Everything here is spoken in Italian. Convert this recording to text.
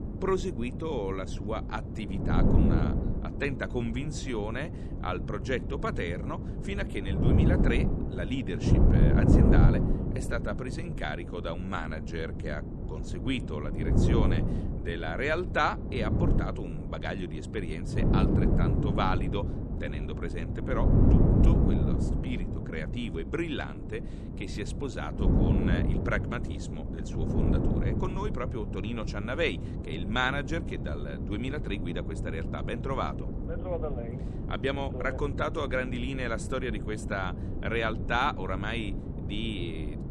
Proseguito la sua attività con una attenta convinzione al progetto paterno, fino a che nel 2003 la leadership aziendale è stata presa in carico da un manager che ha conseguito la direzione della realtà e ha portato un bagaglio di esperienze altrettanto valido tenendo presente però tutto quello spirito creativo e brillante che si è sposato con il pragmatismo del suo fondatore. E' Con noi proprio Tonino Ciannavei, che è il manager che dal 2003 guida questa realtà. Ben trovato. Ben trovato lei. Abbiamo trovato. raccontato a grandi linee la storia di questa realtà, oramai di